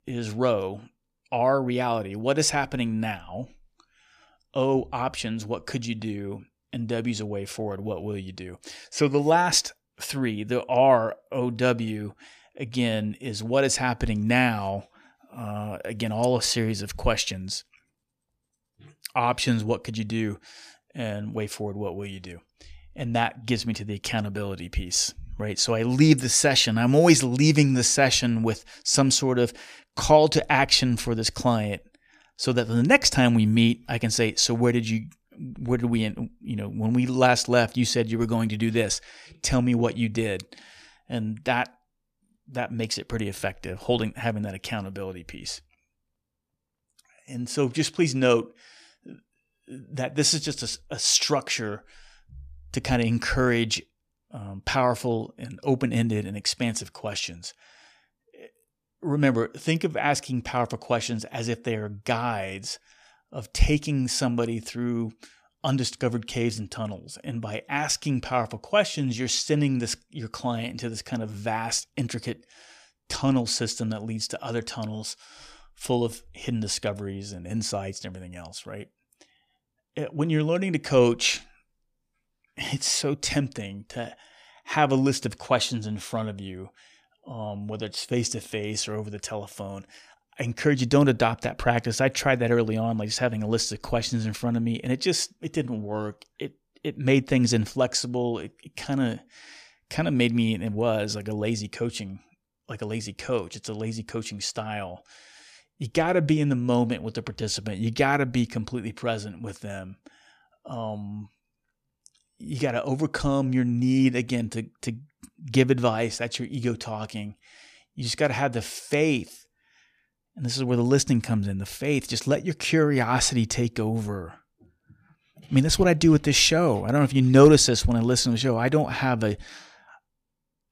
is row, R reality, what is happening now? O options, what could you do? And W is a way forward, what will you do? So the last three, the R, O, W, again, is what is happening now? Uh, again, all a series of questions options, what could you do? And way forward, what will you do? And that gives me to the accountability piece. Right, so I leave the session. I'm always leaving the session with some sort of call to action for this client, so that the next time we meet, I can say, "So where did you, where did we, you know, when we last left, you said you were going to do this. Tell me what you did," and that that makes it pretty effective. Holding, having that accountability piece, and so just please note that this is just a, a structure to kind of encourage. Um, powerful and open-ended and expansive questions. Remember, think of asking powerful questions as if they are guides of taking somebody through undiscovered caves and tunnels. And by asking powerful questions, you're sending this your client into this kind of vast, intricate tunnel system that leads to other tunnels full of hidden discoveries and insights and everything else, right? When you're learning to coach, it's so tempting to have a list of questions in front of you um whether it's face to face or over the telephone i encourage you don't adopt that practice i tried that early on like just having a list of questions in front of me and it just it didn't work it it made things inflexible it kind of kind of made me and it was like a lazy coaching like a lazy coach it's a lazy coaching style you got to be in the moment with the participant you got to be completely present with them um you gotta overcome your need again to to give advice. that's your ego talking. You just gotta have the faith, and this is where the listening comes in the faith. Just let your curiosity take over. I mean that's what I do with this show. I don't know if you notice this when I listen to the show. I don't have a